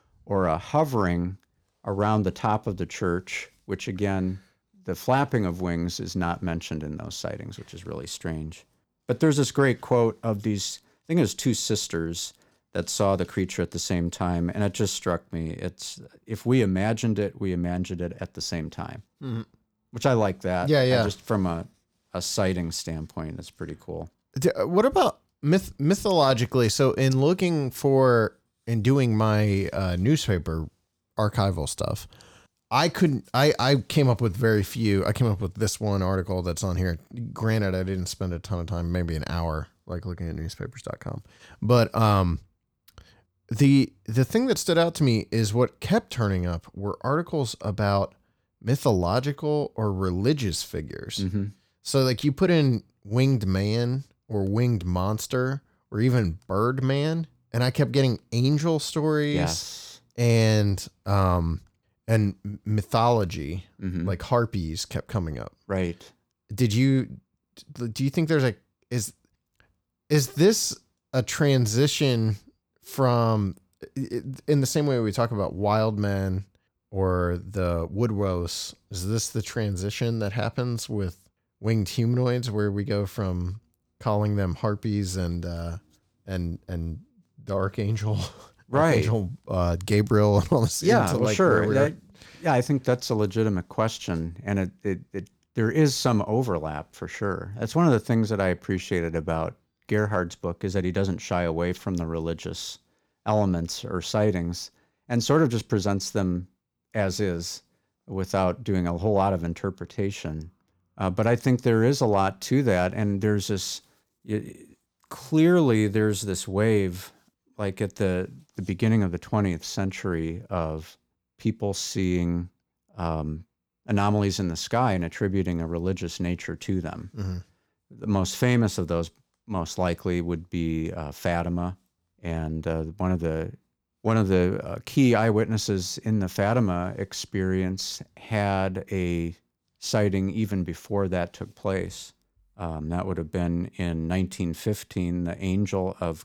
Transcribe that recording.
or a hovering around the top of the church, which again, the flapping of wings is not mentioned in those sightings, which is really strange. But there's this great quote of these, I think it was two sisters that saw the creature at the same time. And it just struck me. It's if we imagined it, we imagined it at the same time, mm-hmm. which I like that. Yeah. Yeah. And just from a, a, sighting standpoint, it's pretty cool. What about myth mythologically? So in looking for, in doing my, uh, newspaper archival stuff, I couldn't, I, I came up with very few. I came up with this one article that's on here. Granted, I didn't spend a ton of time, maybe an hour, like looking at newspapers.com, but, um, the the thing that stood out to me is what kept turning up were articles about mythological or religious figures. Mm-hmm. So like you put in winged man or winged monster or even bird man and I kept getting angel stories yes. and um and mythology mm-hmm. like harpies kept coming up, right? Did you do you think there's like is is this a transition from in the same way we talk about wild men or the rose is this the transition that happens with winged humanoids, where we go from calling them harpies and uh and and dark angel, right? Archangel, uh, Gabriel and all this? Yeah, so, well, like, sure. That, yeah, I think that's a legitimate question, and it, it it there is some overlap for sure. That's one of the things that I appreciated about. Gerhard's book is that he doesn't shy away from the religious elements or sightings, and sort of just presents them as is, without doing a whole lot of interpretation. Uh, but I think there is a lot to that, and there's this it, clearly there's this wave, like at the the beginning of the 20th century, of people seeing um, anomalies in the sky and attributing a religious nature to them. Mm-hmm. The most famous of those. Most likely would be uh, Fatima, and uh, one of the one of the uh, key eyewitnesses in the Fatima experience had a sighting even before that took place. Um, that would have been in 1915. The Angel of